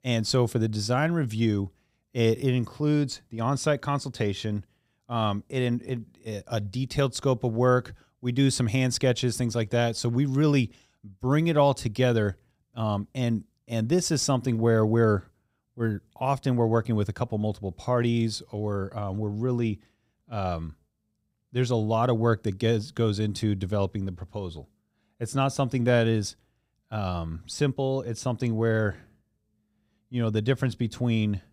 and so for the design review it, it includes the on-site consultation um it a detailed scope of work we do some hand sketches things like that so we really bring it all together um and and this is something where we're we're often we're working with a couple of multiple parties or um, we're really um, there's a lot of work that gets, goes into developing the proposal it's not something that is um, simple it's something where you know the difference between